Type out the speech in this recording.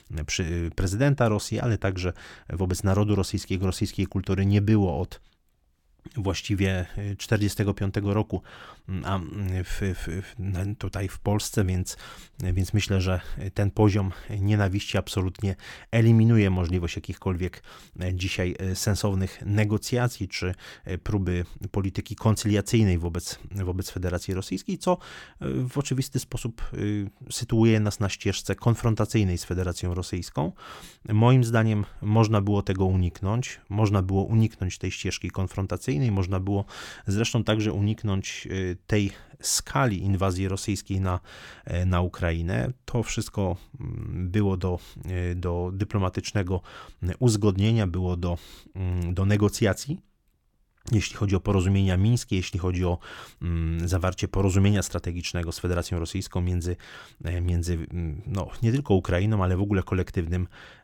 prezydenta Rosji, ale także wobec narodu rosyjskiego, rosyjskiej kultury nie było od Właściwie 45 roku, a w, w, tutaj w Polsce, więc, więc myślę, że ten poziom nienawiści absolutnie eliminuje możliwość jakichkolwiek dzisiaj sensownych negocjacji czy próby polityki koncyliacyjnej wobec, wobec Federacji Rosyjskiej, co w oczywisty sposób sytuuje nas na ścieżce konfrontacyjnej z Federacją Rosyjską. Moim zdaniem można było tego uniknąć, można było uniknąć tej ścieżki konfrontacyjnej. Można było zresztą także uniknąć tej skali inwazji rosyjskiej na, na Ukrainę. To wszystko było do, do dyplomatycznego uzgodnienia, było do, do negocjacji. Jeśli chodzi o porozumienia mińskie, jeśli chodzi o zawarcie porozumienia strategicznego z Federacją Rosyjską, między, między no, nie tylko Ukrainą, ale w ogóle kolektywnym,